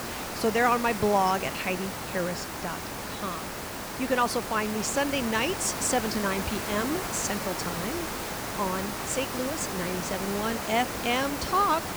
so they're on my blog at heidiharris.com you can also find me sunday nights 7 to 9 p.m central time on st louis 97.1 fm talk